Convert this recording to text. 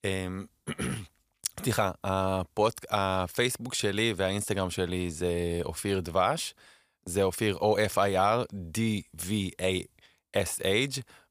סליחה, אה, הפייסבוק שלי והאינסטגרם שלי זה אופיר דבש. זה אופיר, אופיר, dvash,